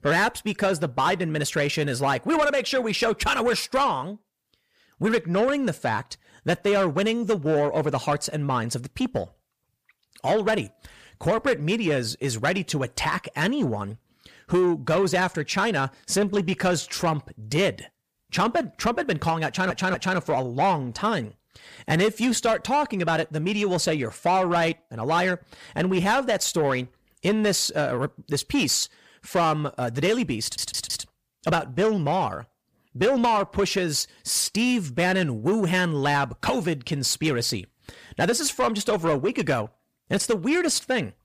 perhaps because the biden administration is like we want to make sure we show china we're strong we're ignoring the fact that they are winning the war over the hearts and minds of the people already. Corporate media is, is ready to attack anyone who goes after China simply because Trump did. Trump had, Trump had been calling out China for a long time. And if you start talking about it, the media will say you're far right and a liar. And we have that story in this uh, this piece from uh, The Daily Beast about Bill Maher, Bill Maher pushes Steve Bannon Wuhan lab COVID conspiracy. Now, this is from just over a week ago. And it's the weirdest thing.